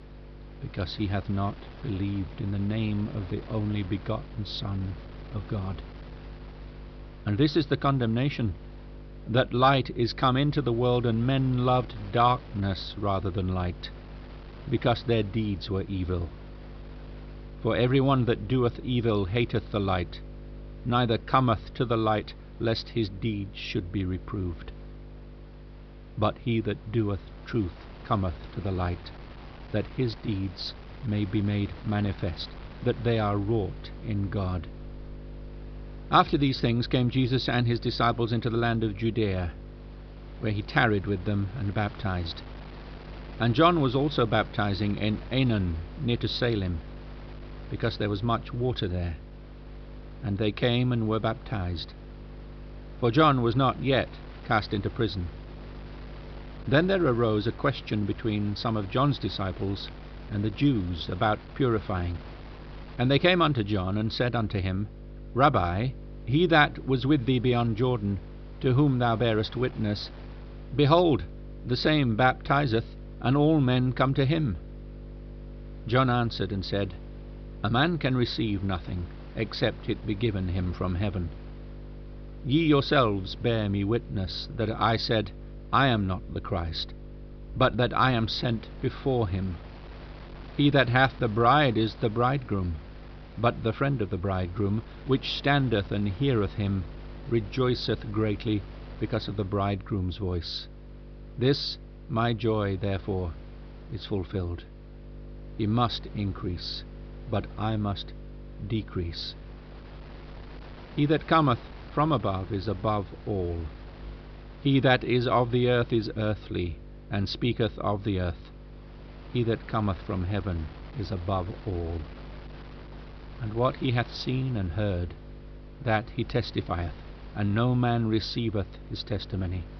because he hath not believed in the name of the only begotten Son of God. And this is the condemnation that light is come into the world, and men loved darkness rather than light, because their deeds were evil. For every one that doeth evil hateth the light, neither cometh to the light, lest his deeds should be reproved. but he that doeth truth cometh to the light, that his deeds may be made manifest, that they are wrought in God. After these things came Jesus and his disciples into the land of Judea, where he tarried with them and baptized. and John was also baptizing in Anon near to Salem. Because there was much water there. And they came and were baptized. For John was not yet cast into prison. Then there arose a question between some of John's disciples and the Jews about purifying. And they came unto John and said unto him, Rabbi, he that was with thee beyond Jordan, to whom thou bearest witness, behold, the same baptizeth, and all men come to him. John answered and said, a man can receive nothing except it be given him from heaven. Ye yourselves bear me witness that I said, I am not the Christ, but that I am sent before him. He that hath the bride is the bridegroom, but the friend of the bridegroom, which standeth and heareth him, rejoiceth greatly because of the bridegroom's voice. This, my joy, therefore, is fulfilled. He must increase. But I must decrease. He that cometh from above is above all. He that is of the earth is earthly, and speaketh of the earth. He that cometh from heaven is above all. And what he hath seen and heard, that he testifieth, and no man receiveth his testimony.